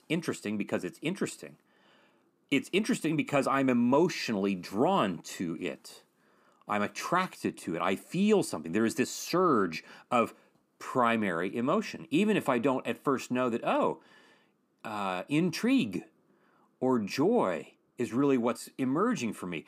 interesting because it's interesting. It's interesting because I'm emotionally drawn to it, I'm attracted to it, I feel something. There is this surge of primary emotion, even if I don't at first know that, oh, uh, intrigue or joy is really what's emerging for me.